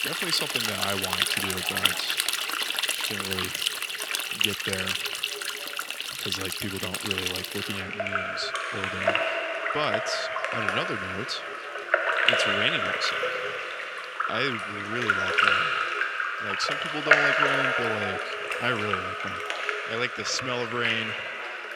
definitely something that I wanted to do, but just didn't really get there because like people don't really like looking at memes all day. But on another note, it's raining outside. I really like rain. Like, some people don't like rain, but, like, I really like rain. I like the smell of rain.